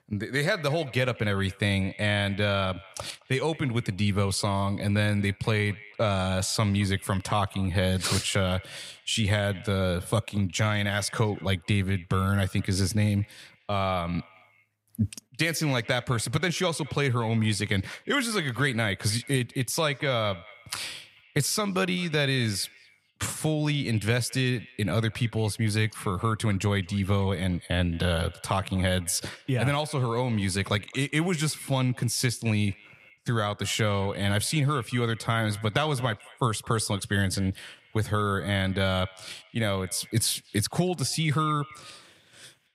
they had the whole get up and everything and uh they opened with the devo song and then they played uh some music from talking heads which uh she had the fucking giant ass coat like david byrne i think is his name um dancing like that person but then she also played her own music and it was just like a great night because it, it's like uh it's somebody that is fully invested in other people's music for her to enjoy Devo and and uh, The Talking Heads yeah. and then also her own music like it, it was just fun consistently throughout the show and I've seen her a few other times but that was my first personal experience and with her and uh, you know it's it's it's cool to see her